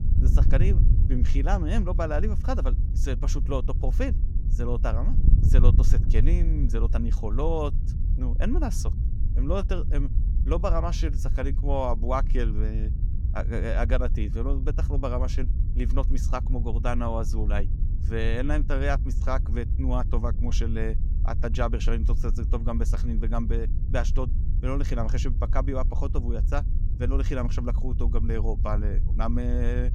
זה שחקנים, במחילה מהם, לא בא להעליב אף אחד, אבל זה פשוט לא אותו פרופיל, זה לא אותה רמה, זה לא אותו סט כלים, זה לא אותן יכולות. נו, אין מה לעשות. הם לא יותר, הם לא ברמה של שחקנים כמו אבואקל והגנתית, ובטח לא ברמה של לבנות משחק כמו גורדנה או אזולאי, ואין להם את הראיית משחק ותנועה טובה כמו של הטאג'אבר, שהם תוצא את זה טוב, טוב גם בסכנין וגם באשדוד, ולא לכילם, אחרי שבפקאבי הוא היה פחות טוב, הוא יצא, ולא לכילם, עכשיו לקחו אותו גם לאירופה, אומנם